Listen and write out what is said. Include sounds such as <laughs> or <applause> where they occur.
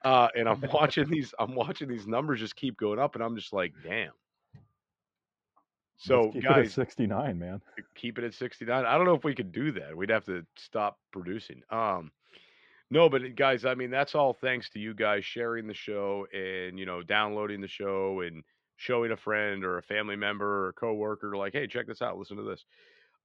uh and I'm watching <laughs> these I'm watching these numbers just keep going up and I'm just like damn so keep guys, it at 69 man keep it at 69 i don't know if we could do that we'd have to stop producing um no but guys i mean that's all thanks to you guys sharing the show and you know downloading the show and showing a friend or a family member or a coworker like hey check this out listen to this